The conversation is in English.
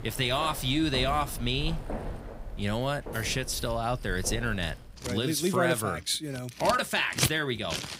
if they off you they off me you know what? Our shit's still out there. It's internet right. lives Leave forever. You know, artifacts. There we go.